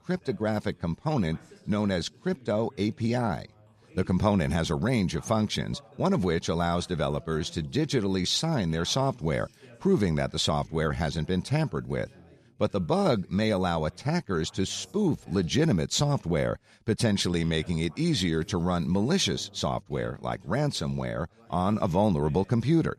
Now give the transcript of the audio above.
component known as Crypto API. The component has a range of functions, one of which allows developers to digitally sign their software, proving that the software hasn't been tampered with. But the bug may allow attackers to spoof legitimate software, potentially making it easier to run malicious software like ransomware on a vulnerable computer.